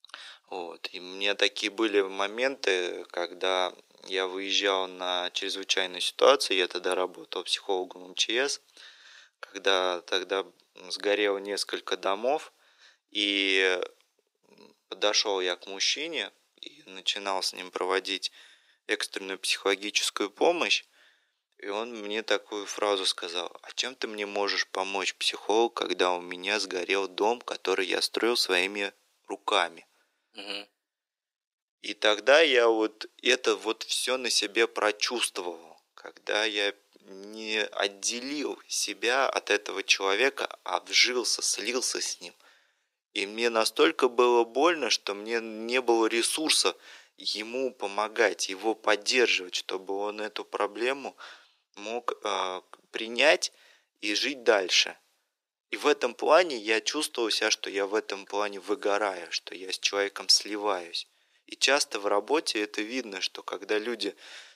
Вот. И у меня такие были моменты, когда я выезжал на чрезвычайную ситуацию, я тогда работал психологом МЧС, когда тогда сгорело несколько домов, и подошел я к мужчине, и начинал с ним проводить экстренную психологическую помощь, и он мне такую фразу сказал, а чем ты мне можешь помочь, психолог, когда у меня сгорел дом, который я строил своими руками? И тогда я вот это вот все на себе прочувствовал, когда я не отделил себя от этого человека, обжился, а слился с ним. И мне настолько было больно, что мне не было ресурса ему помогать, его поддерживать, чтобы он эту проблему мог принять и жить дальше. И в этом плане я чувствовал себя, что я в этом плане выгораю, что я с человеком сливаюсь. И часто в работе это видно, что когда люди